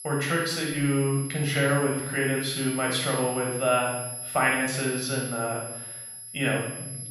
or tricks that you can share with creatives who might struggle with uh, finances and uh, you know